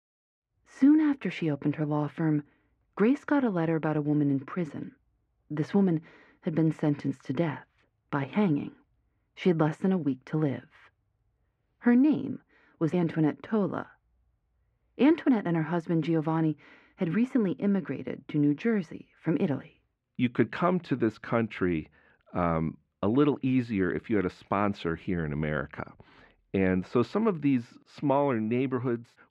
Soon after she opened her law firm, Grace got a letter about a woman in prison. This woman had been sentenced to death by hanging. She had less than a week to live. Her name was Antoinette Tola. Antoinette and her husband Giovanni had recently immigrated to New Jersey from Italy. You could come to this country um, a little easier if you had a sponsor here in America. And so some of these smaller neighborhoods